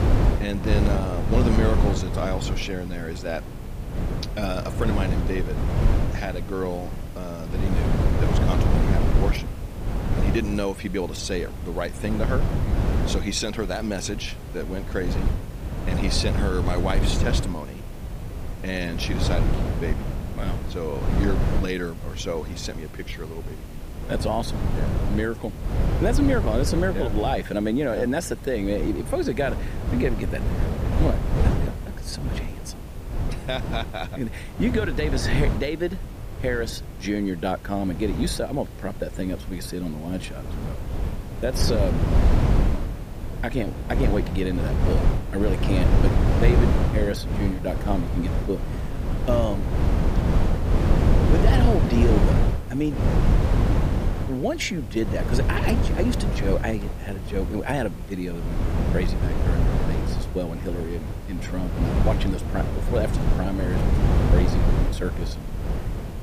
And then uh, one of the miracles that I also share in there is that uh, a friend of mine named David had a girl uh, that he knew that was contemplating having an abortion. And he didn't know if he'd be able to say it, the right thing to her. Mm. So he sent her that message that went crazy. And he sent her my wife's testimony. And she decided to keep the baby. Wow. So a year later or so he sent me a picture of little baby Ian. That's awesome. Yeah. Miracle. That's a miracle and it's a miracle yeah. of life. And I mean, you know, yeah. and that's the thing. Folks have got it, let me get that thing right there. I'm like that's so much handsome. you go to David Harris and get it. You said I'm gonna prop that thing up so we can see it on the wide shot as well. That's um I can't I can't wait to get into that book i really can't but davidharrisjr.com you can get the book um, but that whole deal though i mean once you did that because I, I used to joke i had a joke i had a video that went crazy back during the debates as well when hillary and, and trump and i was watching those pri- before after the primaries which were a crazy circus and